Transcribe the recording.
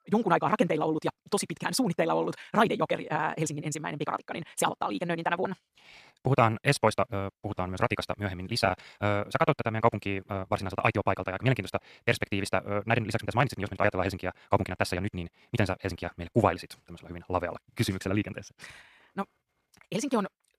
jonkun aikaa rakenteilla ollut ja Tosi pitkään suunnitteilla ollut raidejokeri, ää, Helsingin ensimmäinen pikaratikka, niin se aloittaa liikennöinnin tänä vuonna. Puhutaan Espoista, äh, puhutaan myös ratikasta myöhemmin lisää. Äh, sä katsot tätä meidän kaupunkia äh, varsinaiselta aitiopaikalta ja aika mielenkiintoista perspektiivistä. Äh, näiden lisäksi, mitä sä mainitsit, niin jos me nyt ajatellaan Helsinkiä kaupunkina tässä ja nyt, niin miten sä Helsinkiä meille kuvailisit? tämmöisellä hyvin lavealla kysymyksellä liikenteessä? No Helsinki on